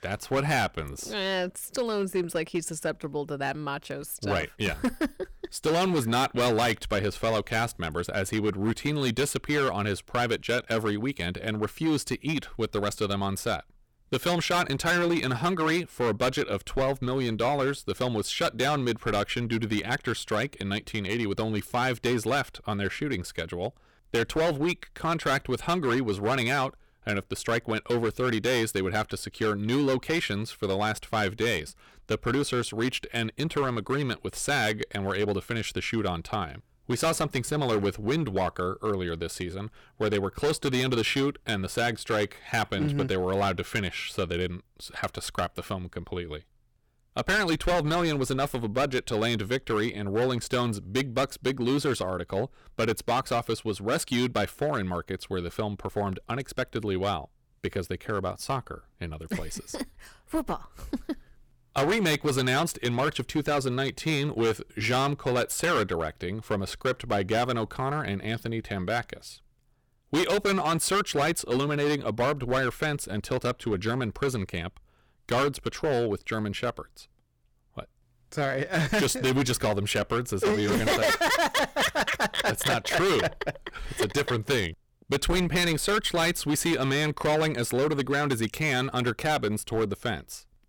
That's what happens. Eh, Stallone seems like he's susceptible to that macho stuff. Right, yeah. Stallone was not well liked by his fellow cast members as he would routinely disappear on his private jet every weekend and refuse to eat with the rest of them on set. The film shot entirely in Hungary for a budget of $12 million. The film was shut down mid production due to the actor strike in 1980 with only five days left on their shooting schedule. Their 12 week contract with Hungary was running out and if the strike went over 30 days they would have to secure new locations for the last 5 days the producers reached an interim agreement with SAG and were able to finish the shoot on time we saw something similar with Windwalker earlier this season where they were close to the end of the shoot and the SAG strike happened mm-hmm. but they were allowed to finish so they didn't have to scrap the film completely Apparently, $12 million was enough of a budget to land victory in Rolling Stone's Big Bucks, Big Losers article, but its box office was rescued by foreign markets where the film performed unexpectedly well because they care about soccer in other places. a remake was announced in March of 2019 with Jean Colette Serra directing from a script by Gavin O'Connor and Anthony Tambakis. We open on searchlights illuminating a barbed wire fence and tilt up to a German prison camp guards patrol with german shepherds what sorry just did we just call them shepherds is that what you were going to say that's not true it's a different thing between panning searchlights we see a man crawling as low to the ground as he can under cabins toward the fence